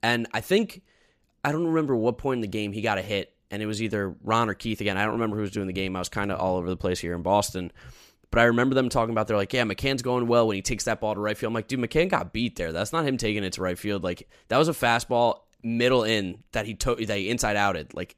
And I think, I don't remember what point in the game he got a hit. And it was either Ron or Keith again. I don't remember who was doing the game. I was kind of all over the place here in Boston. But I remember them talking about, they're like, yeah, McCann's going well when he takes that ball to right field. I'm like, dude, McCann got beat there. That's not him taking it to right field. Like, that was a fastball middle in that he took, that he inside outed. Like,